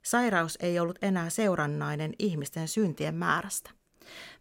Sairaus ei ollut enää seurannainen ihmisten syntien määrästä.